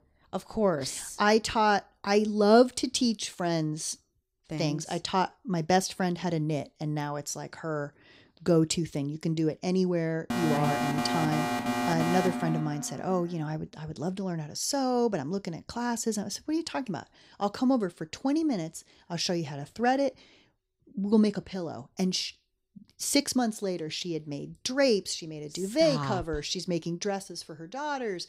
Of course. I taught. I love to teach friends things. things. I taught my best friend how to knit and now it's like her go to thing. You can do it anywhere you right. are, anytime. Uh, another friend of mine said, "Oh, you know, I would I would love to learn how to sew, but I'm looking at classes." And I said, "What are you talking about? I'll come over for twenty minutes. I'll show you how to thread it." We'll make a pillow, and she, six months later, she had made drapes. She made a duvet Stop. cover. She's making dresses for her daughters.